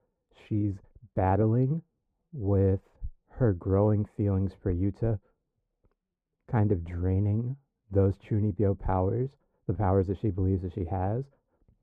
she's battling with her growing feelings for yuta kind of draining those chunibyo powers the powers that she believes that she has,